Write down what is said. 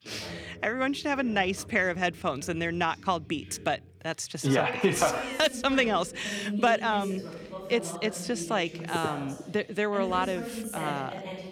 everyone should have a nice pair of headphones, and they're not called Beats, but that's just yeah, something. yeah. that's something else. But. Um, it's it's just like um, there, there were a lot of uh, a,